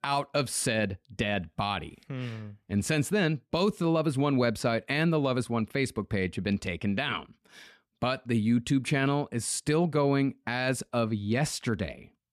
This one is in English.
out of said dead body. Hmm. And since then, both the Love Is One website and the Love Is One Facebook page have been taken down. But the YouTube channel is still going as of yesterday.